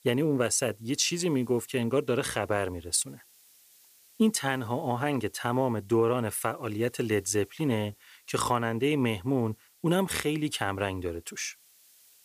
یعنی اون وسط یه چیزی میگفت که انگار داره خبر میرسونه. این تنها آهنگ تمام دوران فعالیت لیتزپلینه که خواننده مهمون اونم خیلی کمرنگ داره توش.